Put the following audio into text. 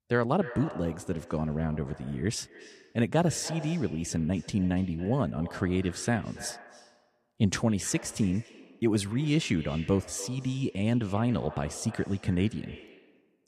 there are a lot of bootlegs that have gone around over the years and it got a cd release in 1991 on creative sounds in 2016 it was reissued on both CD and vinyl by Secretly Canadian.